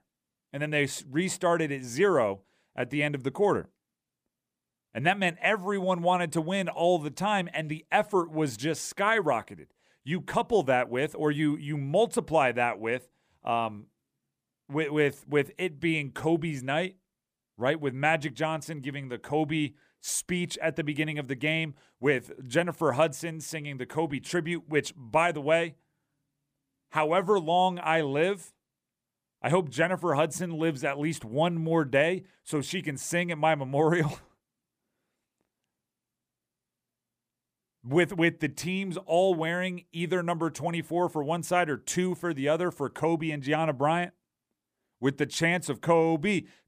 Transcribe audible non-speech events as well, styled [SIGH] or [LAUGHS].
And then they restarted at zero at the end of the quarter. And that meant everyone wanted to win all the time, and the effort was just skyrocketed you couple that with or you you multiply that with um, with with with it being Kobe's night right with Magic Johnson giving the Kobe speech at the beginning of the game with Jennifer Hudson singing the Kobe tribute which by the way however long i live i hope Jennifer Hudson lives at least one more day so she can sing at my memorial [LAUGHS] With, with the teams all wearing either number 24 for one side or two for the other for Kobe and Gianna Bryant, with the chance of Kobe